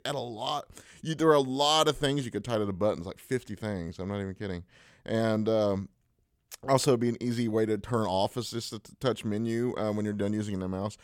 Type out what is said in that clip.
add a lot. You, there are a lot of things you could tie to the buttons, like 50 things. I'm not even kidding. And, um, also, it'd be an easy way to turn off assistive touch menu uh, when you're done using the mouse.